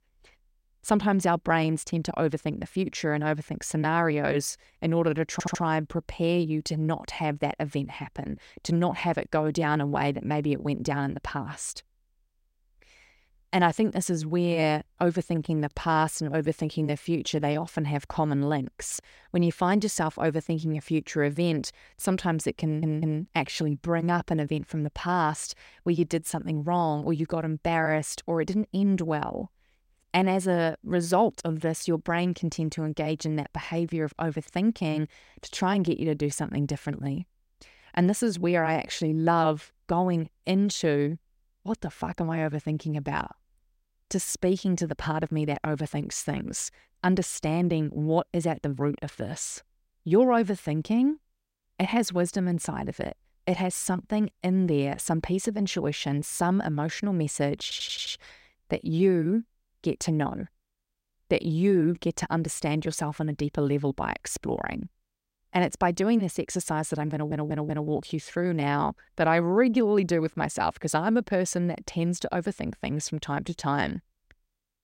sometimes our brains tend to overthink the future and overthink scenarios in order to try and prepare you to not have that event happen to not have it go down a way that maybe it went down in the past and i think this is where overthinking the past and overthinking the future they often have common links when you find yourself overthinking a future event sometimes it can actually bring up an event from the past where you did something wrong or you got embarrassed or it didn't end well and as a result of this your brain can tend to engage in that behavior of overthinking to try and get you to do something differently and this is where i actually love going into what the fuck am i overthinking about to speaking to the part of me that overthinks things understanding what is at the root of this your overthinking it has wisdom inside of it it has something in there some piece of intuition some emotional message that you get to know that you get to understand yourself on a deeper level by exploring and it's by doing this exercise that i'm going to walk you through now that i regularly do with myself because i'm a person that tends to overthink things from time to time